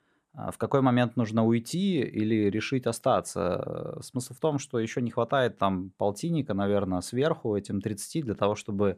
в какой момент нужно уйти или решить остаться. Смысл в том, что еще не хватает там полтинника, наверное, сверху этим 30, для того, чтобы...